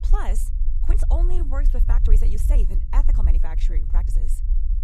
Plus, Quince only works with factories that use safe and ethical manufacturing practices